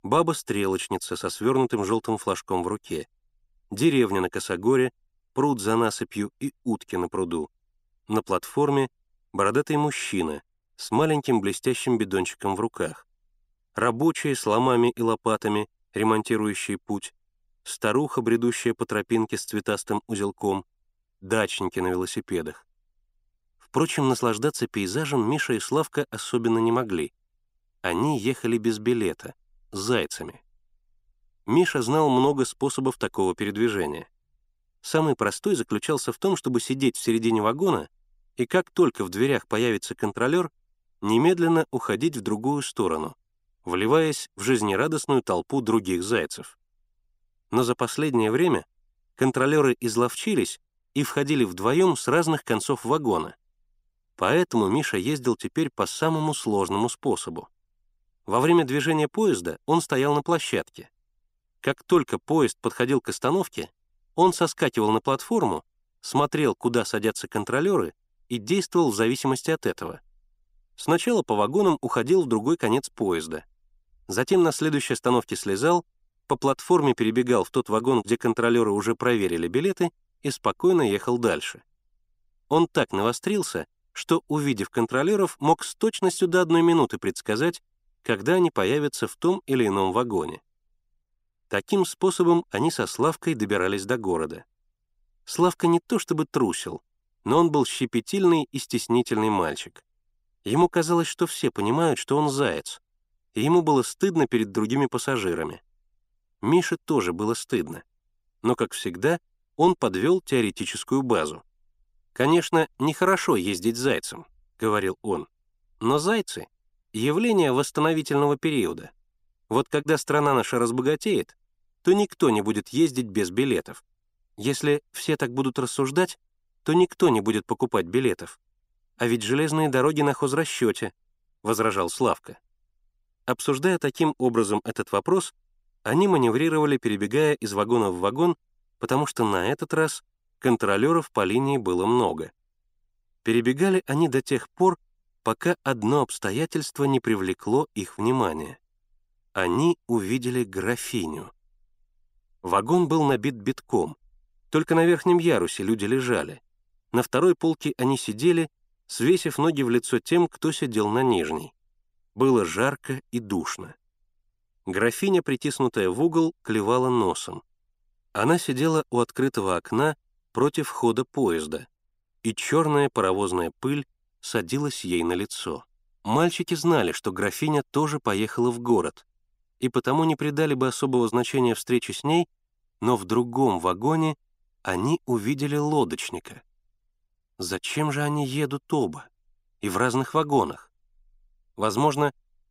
баба-стрелочница со свернутым желтым флажком в руке, деревня на Косогоре — пруд за насыпью и утки на пруду. На платформе бородатый мужчина с маленьким блестящим бидончиком в руках. Рабочие с ломами и лопатами, ремонтирующие путь. Старуха, бредущая по тропинке с цветастым узелком. Дачники на велосипедах. Впрочем, наслаждаться пейзажем Миша и Славка особенно не могли. Они ехали без билета, с зайцами. Миша знал много способов такого передвижения самый простой заключался в том, чтобы сидеть в середине вагона и как только в дверях появится контролер, немедленно уходить в другую сторону, вливаясь в жизнерадостную толпу других зайцев. Но за последнее время контролеры изловчились и входили вдвоем с разных концов вагона. Поэтому Миша ездил теперь по самому сложному способу. Во время движения поезда он стоял на площадке. Как только поезд подходил к остановке, он соскакивал на платформу, смотрел, куда садятся контролеры и действовал в зависимости от этого. Сначала по вагонам уходил в другой конец поезда. Затем на следующей остановке слезал, по платформе перебегал в тот вагон, где контролеры уже проверили билеты, и спокойно ехал дальше. Он так навострился, что, увидев контролеров, мог с точностью до одной минуты предсказать, когда они появятся в том или ином вагоне. Таким способом они со Славкой добирались до города. Славка не то чтобы трусил, но он был щепетильный и стеснительный мальчик. Ему казалось, что все понимают, что он заяц, и ему было стыдно перед другими пассажирами. Мише тоже было стыдно, но, как всегда, он подвел теоретическую базу. «Конечно, нехорошо ездить зайцем», — говорил он, — «но зайцы — явление восстановительного периода. Вот когда страна наша разбогатеет, то никто не будет ездить без билетов. Если все так будут рассуждать, то никто не будет покупать билетов. А ведь железные дороги на хозрасчете, — возражал Славка. Обсуждая таким образом этот вопрос, они маневрировали, перебегая из вагона в вагон, потому что на этот раз контролеров по линии было много. Перебегали они до тех пор, пока одно обстоятельство не привлекло их внимание. Они увидели графиню. Вагон был набит битком. Только на верхнем ярусе люди лежали. На второй полке они сидели, свесив ноги в лицо тем, кто сидел на нижней. Было жарко и душно. Графиня, притиснутая в угол, клевала носом. Она сидела у открытого окна против хода поезда, и черная паровозная пыль садилась ей на лицо. Мальчики знали, что графиня тоже поехала в город, и потому не придали бы особого значения встречи с ней, но в другом вагоне они увидели лодочника. Зачем же они едут оба? И в разных вагонах. Возможно,